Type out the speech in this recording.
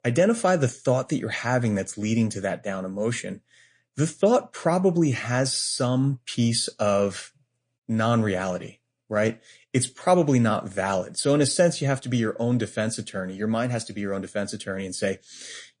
Identify the thought that you're having that's leading to that down emotion. The thought probably has some piece of non-reality, right? It's probably not valid. So, in a sense, you have to be your own defense attorney. Your mind has to be your own defense attorney and say,